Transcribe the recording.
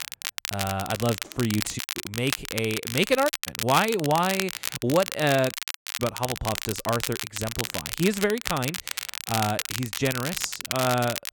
uh, I'd love for you to make a make an argument. Why? Why? What uh, qualities about Hufflepuff does Arthur exemplify? He is very kind. Uh, he's generous. Uh,